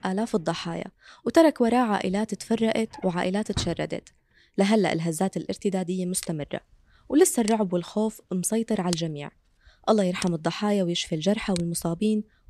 آلاف الضحايا وترك وراه عائلات تفرقت وعائلات تشردت لهلأ الهزات الارتدادية مستمرة ولسه الرعب والخوف مسيطر على الجميع الله يرحم الضحايا ويشفي الجرحى والمصابين